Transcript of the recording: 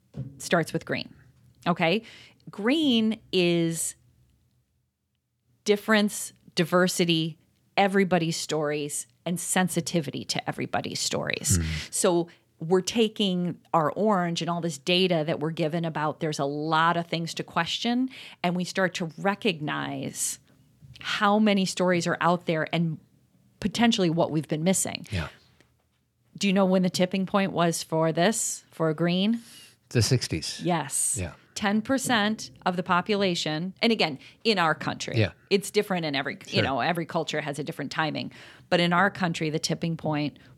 starts with green. Okay? Green is difference, diversity, everybody's stories and sensitivity to everybody's stories. Mm-hmm. So we're taking our orange and all this data that we're given about there's a lot of things to question and we start to recognize how many stories are out there and potentially what we've been missing. Yeah do you know when the tipping point was for this for a green the 60s yes yeah. 10% of the population and again in our country yeah. it's different in every sure. you know every culture has a different timing but in our country the tipping point